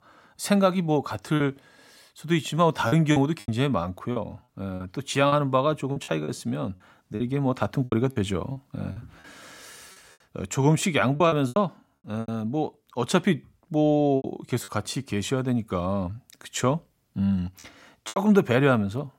생각이 뭐 같을 수도 있지만 다른 경우도 굉장히 많고요. 에, 또 지향하는 바가 조금 차이가 있으면 늘게 뭐 다툼거리가 되죠. 에, 조금씩 양보하면서 에, 뭐 어차피 뭐 계속 같이 계셔야 되니까 그죠? 음, 조금 더 배려하면서